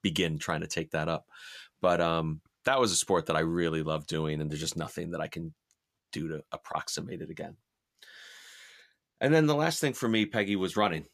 begin trying to take that up. But um, that was a sport that I really loved doing, and there's just nothing that I can do to approximate it again. And then the last thing for me, Peggy, was running.